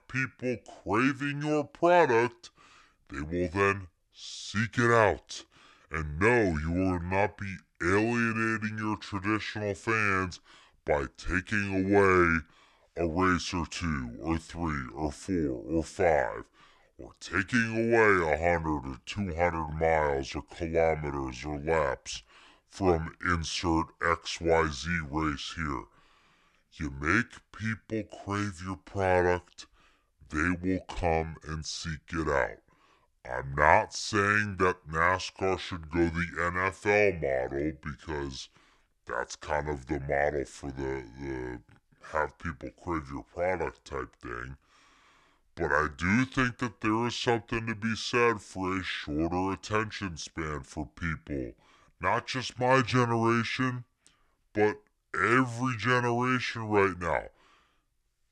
people craving your product they will then seek it out and no you will not be alienating your traditional fans by taking away a race or two or three or four or five, or taking away 100 or 200 miles or kilometers or laps from insert XYZ race here. You make people crave your product, they will come and seek it out. I'm not saying that NASCAR should go the NFL model because that's kind of the model for the, the have people crave your product type thing. But I do think that there is something to be said for a shorter attention span for people, not just my generation, but every generation right now.